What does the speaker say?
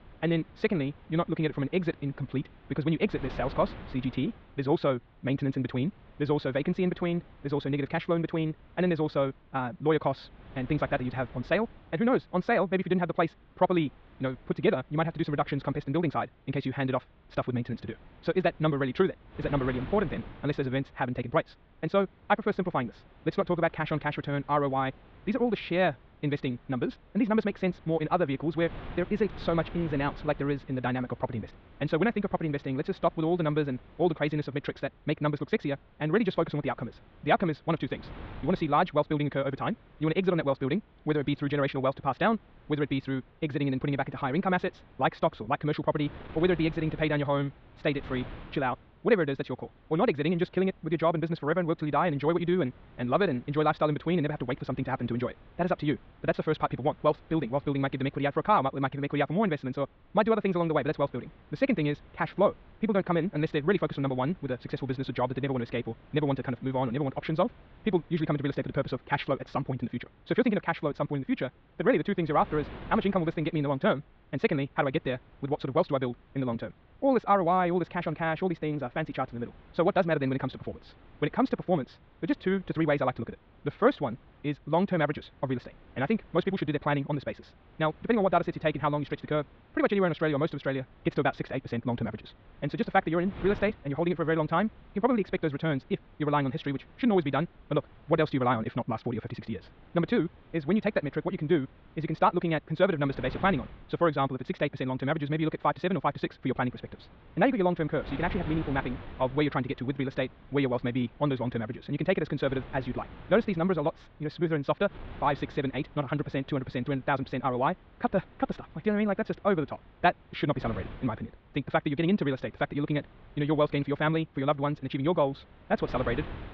And then, secondly, you're not looking at it from an exit incomplete, because when you exit, there's sales costs, CGT. There's also maintenance in between. There's also vacancy in between. there's also negative cash flow in between. And then there's also uh, lawyer costs and things like that that you'd have on sale. And who knows? on sale, maybe if you didn't have the place properly you know put together, you might have to do some reductions come pest and building side in case you handed off stuff with maintenance to do. So is that number really true then? Is that number really important then, unless those events haven't taken place? And so I prefer simplifying this. Let's not talk about cash on cash return, ROI. These are all the share investing numbers. And these numbers make sense more in other vehicles where there isn't so much ins and outs like there is in the dynamic of property investing. And so when I think of property investing, let's just stop with all the numbers and all the craziness of metrics that make numbers look sexier and really just focus on what the outcome is. The outcome is one of two things. You want to see large wealth building occur over time. You want to exit on that wealth building, whether it be through generational wealth to pass down, whether it be through exiting and then putting it back into higher income assets like stocks or like commercial property, or whether it be exiting to pay down your home, stay debt free, chill out, whatever it is that's your call. Or not exiting and just killing it with your job and business forever and work till you die and enjoy what you do and, and love it and enjoy lifestyle in between and never have to wait for something to happen to enjoy it. That is up to you. But that's the first part people want wealth building. Wealth building might give them equity out for a car, or it might give them equity out for more investments, or might do other things along the way, but that's wealth building. The second thing is cash flow. People don't come in unless they're really focused on number one with a successful business or job that they never want to escape or never want to kind of move on or never want options of. People usually come into real estate for the purpose of cash flow at some point in the future. So if you're thinking of cash flow at some point in the future, but really, the two things you're after is how much income will this thing get me in the long term? And secondly, how do I get there with what sort of wealth do I build in the long term? All this ROI, all this cash on cash, all these things are fancy charts in the middle. So, what does matter then when it comes to performance? When it comes to performance, there are just two to three ways I like to look at it. The first one is long term averages of real estate. And I think most people should do their planning on this basis. Now, depending on what data sets you take and how long you stretch the curve, pretty much anywhere in Australia or most of Australia gets to about 6 to 8% long-term averages. And so just the fact that you're in real estate and you're holding it for a very long time, you can probably expect those returns if you're relying on history, which shouldn't always be done, but look, what else do you rely on if not last 40 or 50 60 years? Number two is when you take that metric, what you can do is you can start looking at conservative numbers to base your planning on. So for example, if it's six to eight percent long term averages, maybe you look at five to seven or five to six for your planning perspectives. And now you've got your long term curve. So you can actually have meaningful mapping of where you're trying to get to with real estate, where your wealth may be on those long term averages. And you can take it as conservative as you'd like. Notice these numbers are lots you know, smoother and softer. Five, six, seven, eight, not a hundred percent, two hundred percent, three hundred thousand percent ROI. Cut the cut the stuff. Like, do you know what I mean? Like that's just over the top. That should not be celebrated, in my opinion. I think the fact that you're getting into real estate, the fact that you're looking at you know, your wealth gain for your family, for your loved ones, and achieving your goals, that's what's celebrated.